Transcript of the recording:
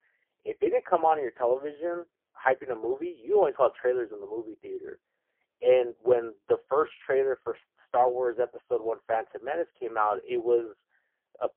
if it didn't come on your television hyping a movie, you only saw trailers in the movie theater. And when the first trailer for Star Wars Episode One Phantom Menace came out, it was a